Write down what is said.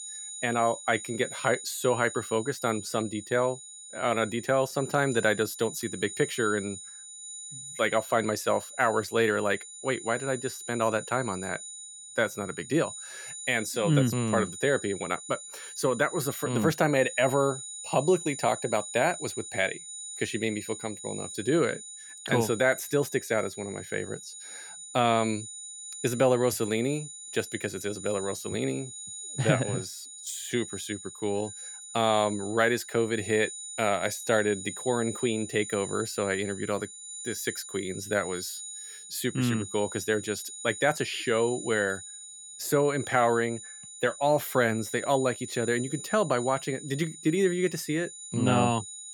and I'll, I can get high, so hyper focused on some detail on a detail sometime that I just don't see the big picture. And like, I'll find myself hours later, like, wait, why did I just spend all that time on that? That's not a big deal. And so that's mm-hmm. part of the therapy and whatnot. But so that was the, fir- mm. the first time I had ever publicly talked about that was with Patty. Because she made me feel comfortable enough to do it, cool. and so that still sticks out as one of my favorites, um, Isabella Rossellini. Just because it's Isabella Rossellini, that was super super cool. Um, right as COVID hit, uh, I started the Coron Queen takeover, so I interviewed all the the six queens. That was super mm. super cool because they're just like that's a show where so empowering. They're all friends, they all like each other, and you can tell by watching it. Did you did either of you get to see it? No. Mm-hmm.